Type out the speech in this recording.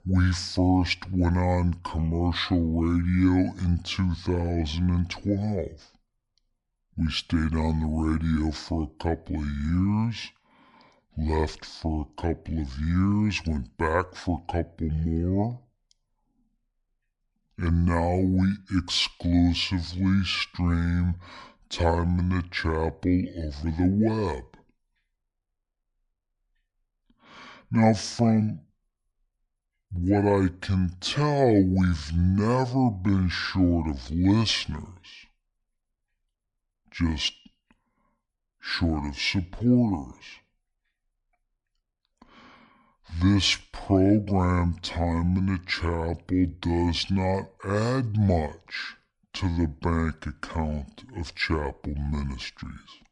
We first went on commercial radio in 2012. We stayed on the radio for a couple of years, left for a couple of years, went back for a couple more. And now we exclusively stream Time in the Chapel over the web. Now, from what I can tell, we've never been short of listeners, just short of supporters. This program, Time in the Chapel, does not add much to the bank account of Chapel Ministries.